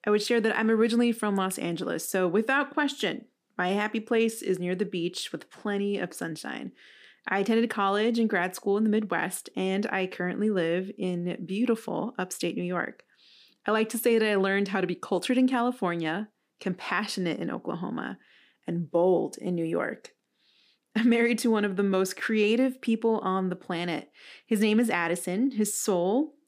I would share that I'm originally from Los Angeles, so without question, my happy place is near the beach with plenty of sunshine. I attended college and grad school in the Midwest, and I currently live in beautiful upstate New York. I like to say that I learned how to be cultured in California, compassionate in Oklahoma, and bold in New York. I'm married to one of the most creative people on the planet. His name is Addison. His soul,